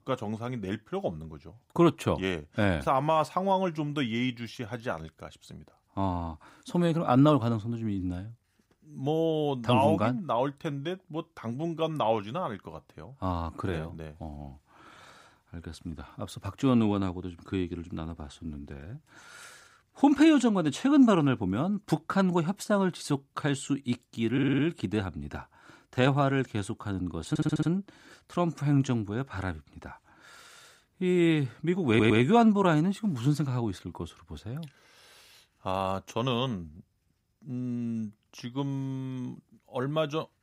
정상이 낼 필요가 없는 거죠. 그렇죠. 예. 예. 그래서 아마 상황을 좀더 예의주시하지 않을까 싶습니다. 아 성명이 그럼 안 나올 가능성도 좀 있나요? 뭐 나오긴 나올 텐데 뭐 당분간 나오지는 않을 것 같아요. 아 그래요. 네. 네. 어, 알겠습니다. 앞서 박주원 의원하고도 좀그 얘기를 좀 나눠봤었는데. 홈페이오 전관의 최근 발언을 보면 북한과 협상을 지속할 수 있기를 기대합니다. 대화를 계속하는 것은 트럼프 행정부의 바람입니다. 이 미국 외교안보라인은 지금 무슨 생각하고 있을 것으로 보세요? 아, 저는 음, 지금 얼마 전